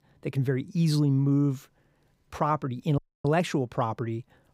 that can very easily move property, intellectual property